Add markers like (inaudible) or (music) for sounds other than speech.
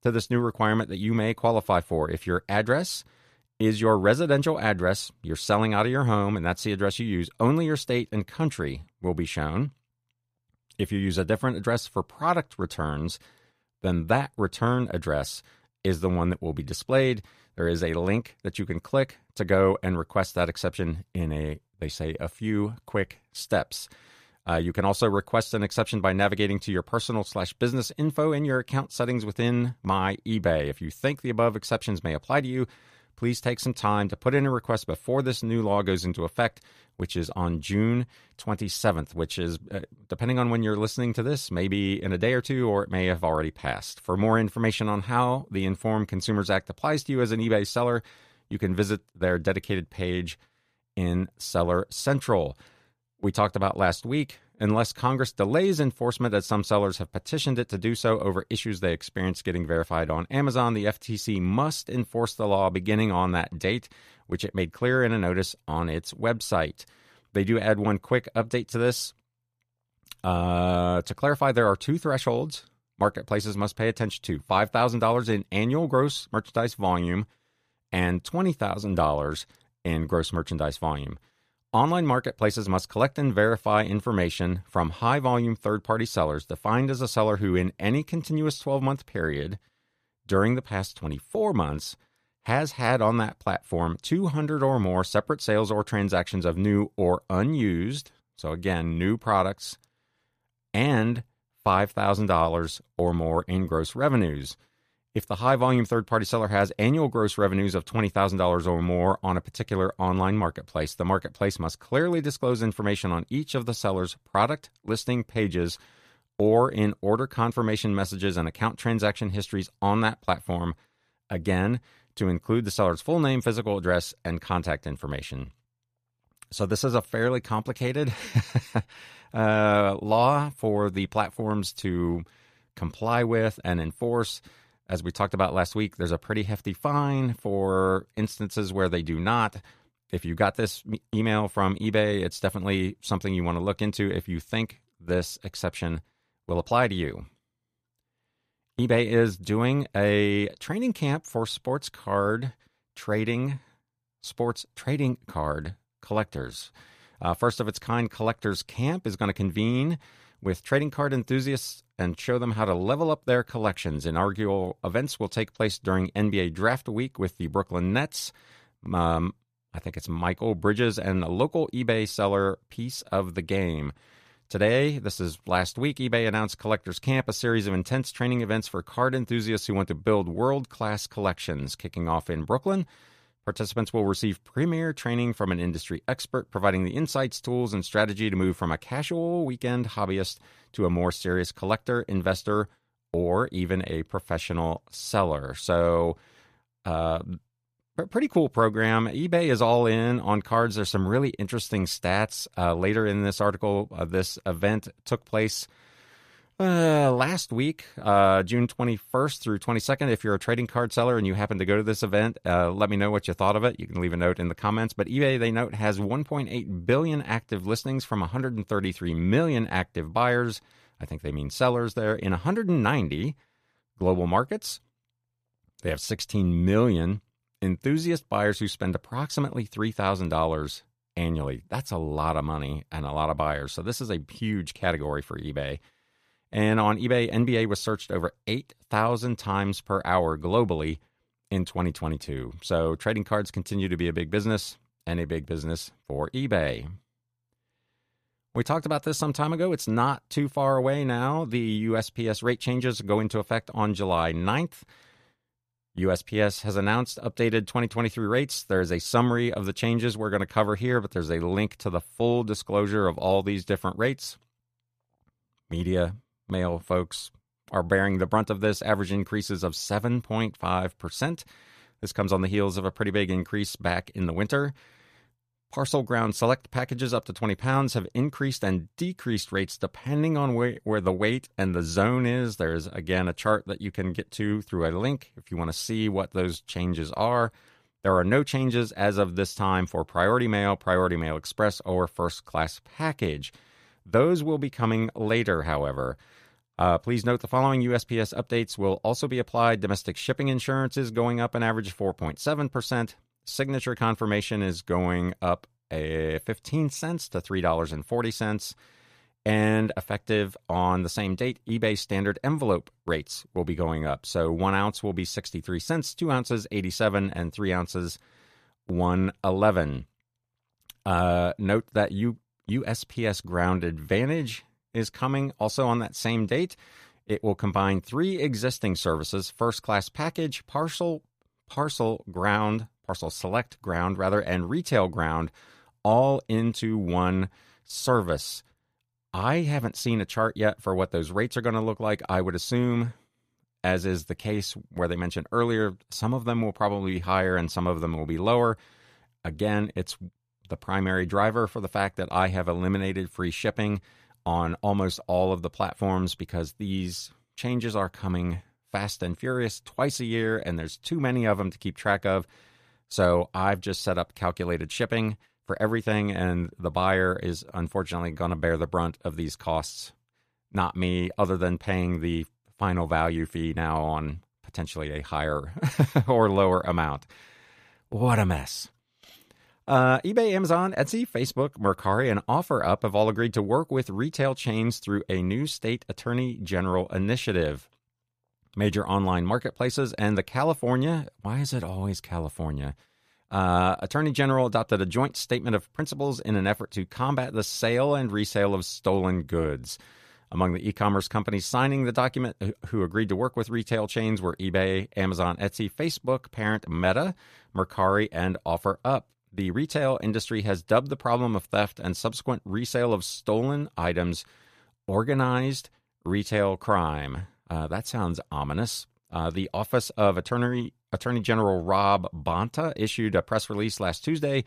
to this new requirement that you may qualify for. If your address is your residential address, you're selling out of your home, and that's the address you use, only your state and country will be shown. If you use a different address for product returns, then that return address is the one that will be displayed. There is a link that you can click to go and request that exception in a, they say, a few quick steps. Uh, you can also request an exception by navigating to your personal slash business info in your account settings within My eBay. If you think the above exceptions may apply to you, please take some time to put in a request before this new law goes into effect, which is on June 27th, which is, uh, depending on when you're listening to this, maybe in a day or two, or it may have already passed. For more information on how the Informed Consumers Act applies to you as an eBay seller, you can visit their dedicated page in Seller Central we talked about last week unless congress delays enforcement as some sellers have petitioned it to do so over issues they experience getting verified on amazon the ftc must enforce the law beginning on that date which it made clear in a notice on its website they do add one quick update to this uh, to clarify there are two thresholds marketplaces must pay attention to $5000 in annual gross merchandise volume and $20000 in gross merchandise volume Online marketplaces must collect and verify information from high volume third party sellers defined as a seller who in any continuous 12 month period during the past 24 months has had on that platform 200 or more separate sales or transactions of new or unused so again new products and $5000 or more in gross revenues if the high volume third party seller has annual gross revenues of $20,000 or more on a particular online marketplace, the marketplace must clearly disclose information on each of the seller's product listing pages or in order confirmation messages and account transaction histories on that platform, again, to include the seller's full name, physical address, and contact information. So, this is a fairly complicated (laughs) uh, law for the platforms to comply with and enforce. As we talked about last week, there's a pretty hefty fine for instances where they do not. If you got this email from eBay, it's definitely something you want to look into if you think this exception will apply to you. eBay is doing a training camp for sports card trading, sports trading card collectors. Uh, first of its kind collectors camp is going to convene. With trading card enthusiasts and show them how to level up their collections. Inaugural events will take place during NBA Draft Week with the Brooklyn Nets. Um, I think it's Michael Bridges and a local eBay seller, Piece of the Game. Today, this is last week, eBay announced Collectors Camp, a series of intense training events for card enthusiasts who want to build world class collections. Kicking off in Brooklyn. Participants will receive premier training from an industry expert providing the insights, tools, and strategy to move from a casual weekend hobbyist to a more serious collector, investor, or even a professional seller. So, uh, pretty cool program. eBay is all in on cards. There's some really interesting stats uh, later in this article. Uh, this event took place. Uh, last week, uh, June 21st through 22nd, if you're a trading card seller and you happen to go to this event, uh, let me know what you thought of it. You can leave a note in the comments. But eBay, they note, has 1.8 billion active listings from 133 million active buyers. I think they mean sellers there in 190 global markets. They have 16 million enthusiast buyers who spend approximately $3,000 annually. That's a lot of money and a lot of buyers. So, this is a huge category for eBay. And on eBay, NBA was searched over 8,000 times per hour globally in 2022. So trading cards continue to be a big business and a big business for eBay. We talked about this some time ago. It's not too far away now. The USPS rate changes go into effect on July 9th. USPS has announced updated 2023 rates. There is a summary of the changes we're going to cover here, but there's a link to the full disclosure of all these different rates. Media. Male folks are bearing the brunt of this average increases of 7.5%. This comes on the heels of a pretty big increase back in the winter. Parcel ground select packages up to 20 pounds have increased and decreased rates depending on where, where the weight and the zone is. There's again a chart that you can get to through a link if you want to see what those changes are. There are no changes as of this time for Priority Mail, Priority Mail Express, or First Class Package. Those will be coming later. However, uh, please note the following USPS updates will also be applied: domestic shipping insurance is going up an average four point seven percent. Signature confirmation is going up a fifteen cents to three dollars and forty cents. And effective on the same date, eBay standard envelope rates will be going up. So, one ounce will be sixty three cents, two ounces eighty seven, and three ounces one eleven. Uh, note that you. USPS Ground Advantage is coming also on that same date. It will combine three existing services first class package, parcel, parcel ground, parcel select ground, rather, and retail ground all into one service. I haven't seen a chart yet for what those rates are going to look like. I would assume, as is the case where they mentioned earlier, some of them will probably be higher and some of them will be lower. Again, it's the primary driver for the fact that I have eliminated free shipping on almost all of the platforms because these changes are coming fast and furious twice a year, and there's too many of them to keep track of. So I've just set up calculated shipping for everything, and the buyer is unfortunately going to bear the brunt of these costs, not me, other than paying the final value fee now on potentially a higher (laughs) or lower amount. What a mess. Uh, ebay, amazon, etsy, facebook, mercari, and offerup have all agreed to work with retail chains through a new state attorney general initiative. major online marketplaces and the california, why is it always california, uh, attorney general adopted a joint statement of principles in an effort to combat the sale and resale of stolen goods. among the e-commerce companies signing the document who agreed to work with retail chains were ebay, amazon, etsy, facebook, parent meta, mercari, and offerup. The retail industry has dubbed the problem of theft and subsequent resale of stolen items organized retail crime. Uh, that sounds ominous. Uh, the Office of attorney, attorney General Rob Bonta issued a press release last Tuesday